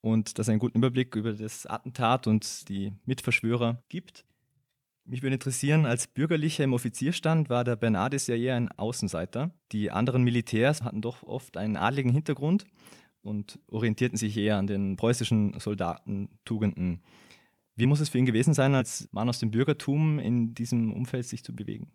und das einen guten Überblick über das Attentat und die Mitverschwörer gibt. Mich würde interessieren, als bürgerlicher im Offizierstand war der Bernardis ja eher ein Außenseiter. Die anderen Militärs hatten doch oft einen adligen Hintergrund und orientierten sich eher an den preußischen Soldatentugenden. Wie muss es für ihn gewesen sein, als Mann aus dem Bürgertum in diesem Umfeld sich zu bewegen?